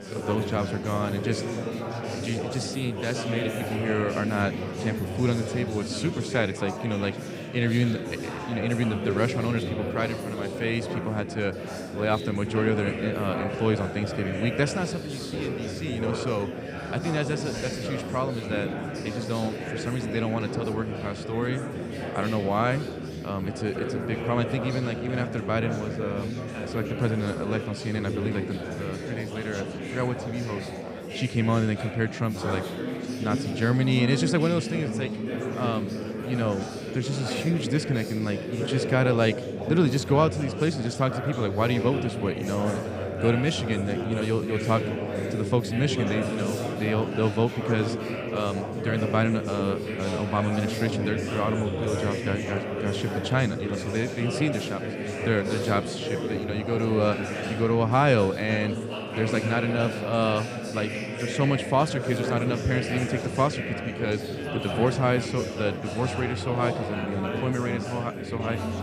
those jobs are gone. And just, you just seeing decimated people here are not can't put food on the table it's super sad it's like you know like interviewing the you know interviewing mm-hmm. the, the restaurant owners people cried in front of my face people had to lay off the majority of their uh, employees on thanksgiving week that's not something you see in dc you know so i think that's that's a that's a huge problem is that they just don't for some reason they don't want to tell the working class story i don't know why um it's a it's a big problem i think even like even after biden was um uh, so like the president-elect on CNN I believe like the, the three days later I f- forgot what TV host she came on and then compared Trump to like Nazi Germany mm-hmm. and it's just like one of those things it's like um, you know there's just this huge disconnect and like you just gotta like literally just go out to these places just talk to people like why do you vote this way you know and you go to Michigan that you know you'll, you'll talk to the folks in Michigan they you know they they'll vote because um, during the Biden uh, an Obama administration their their automobile jobs got, got got shipped to China you know so they they've seen their shops their their jobs shipped that you know you go to uh, you go to Ohio and there's like not enough uh, like there's so much foster kids, there's not enough parents to even take the foster kids because the divorce high is so, the divorce rate is so high because then the unemployment rate is so high.